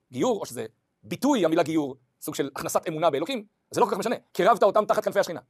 גיור, או שזה... ביטוי המילה גיור, סוג של הכנסת אמונה באלוקים, זה לא כל כך משנה. קירבת אותם תחת כנפי השכינה.